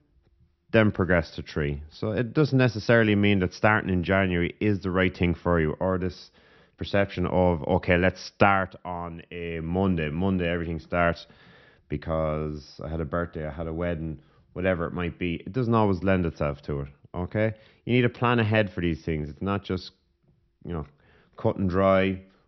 then progress to three. So, it doesn't necessarily mean that starting in January is the right thing for you, or this perception of okay, let's start on a Monday. Monday, everything starts because I had a birthday, I had a wedding, whatever it might be. It doesn't always lend itself to it. Okay, you need to plan ahead for these things. It's not just, you know, cut and dry,